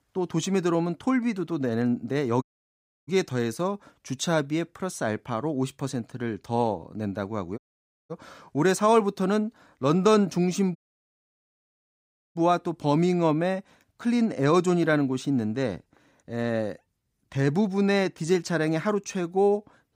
또 도심에 들어오면 톨비도도 내는데 여기에 더해서 주차비에 플러스 알파로 50%를 더 낸다고 하고요. 올해 4월부터는 런던 중심부와 또 버밍엄의 클린 에어 존이라는 곳이 있는데. 에 대부분의 디젤 차량의 하루 최고